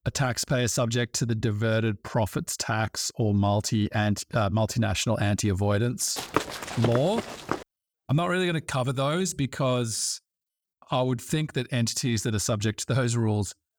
a taxpayer subject to the diverted profits tax or uh, multinational anti avoidance law. I'm not really going to cover those because I would think that entities that are subject to those rules,